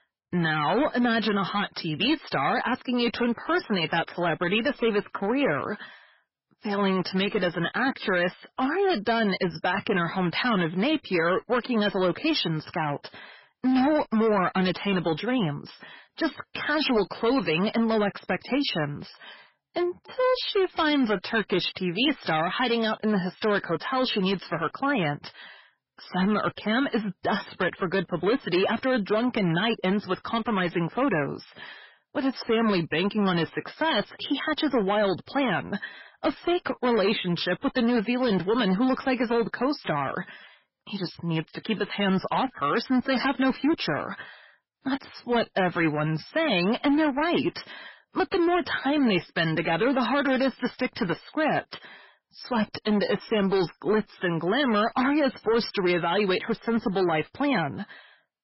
Now, imagine a hot TV star asking you to impersonate that celebrity to save his career. Failing to make it as an actress, Arya Dunn is back in her hometown of Napier working as a location scout. No more unattainable dreams, just casual clothing and low expectations. Until she finds a Turkish TV star hiding out in the historic hotel she needs for her client. Sem Erkam is desperate for good publicity after a drunken night ends with compromising photos. With his family banking on his success, he hatches a wild plan a fake relationship with the New Zealand woman who looks like his old co star. He just needs to keep his hands off her since they have no future. That's what everyone's saying, and they're right. But the more time they spend together, the harder it is to stick to the script. Swept into Istanbul's glitz and glamour, Arya is forced to reevaluate her sensible life plan.